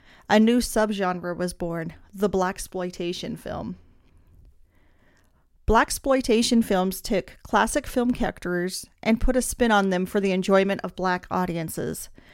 a new subgenre was born the black exploitation film black exploitation films took classic film characters and put a spin on them for the enjoyment of black audiences